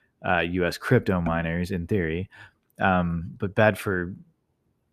uh, US crypto miners, in theory, um, but bad for